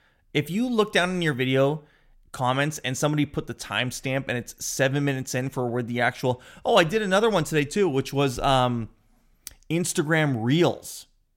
If you look down in your video comments and somebody put the timestamp and it's seven minutes in for where the actual oh, I did another one today too, which was um Instagram Reels.